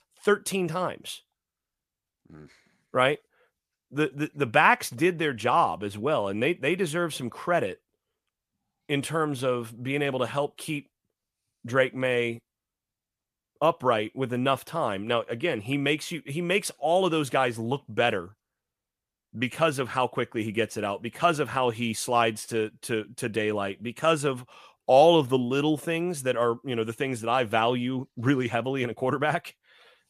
13 times mm-hmm. right the, the, the backs did their job as well and they they deserve some credit in terms of being able to help keep Drake May upright with enough time. Now again, he makes you he makes all of those guys look better because of how quickly he gets it out, because of how he slides to to to daylight, because of all of the little things that are, you know, the things that I value really heavily in a quarterback,